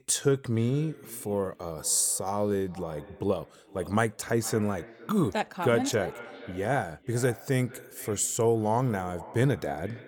took me for a solid like blow, like Mike Tyson, like Ooh, that gut check. Tick? Yeah. Because I think for so long now, I've been a dad,